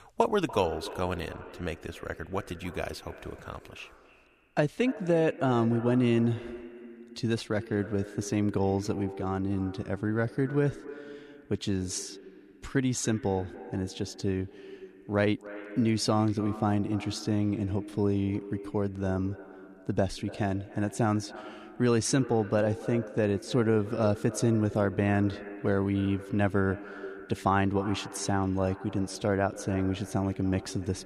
What were the goals going in to make this record? What did you guys hope to accomplish? I think that um, we went in to this record with the same goals that we've gone into every record with. Which is pretty simple. And it's just to write new songs that we find interesting and hopefully record them the best we can. And it sounds really simple, but I think that it sort of uh, fits in with our band where we've never defined what we should sound like. We didn't start out saying we should sound like a mix of this